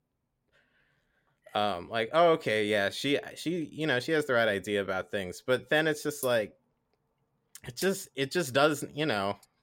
like oh, okay, yeah, she, she, you know, she has the right idea about things, but then it's just like, it just, it just doesn't, you know,